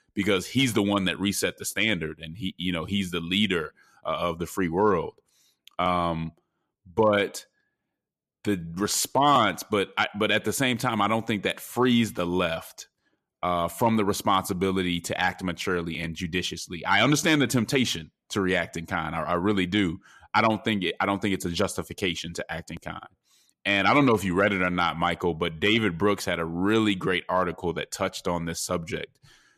because he's the one that reset the standard, and he, you know he's the leader uh, of the free world. Um, but the response, but I, but at the same time, I don't think that frees the left uh, from the responsibility to act maturely and judiciously. I understand the temptation. To react in kind, I, I really do. I don't think it, I don't think it's a justification to act in kind, and I don't know if you read it or not, Michael. But David Brooks had a really great article that touched on this subject.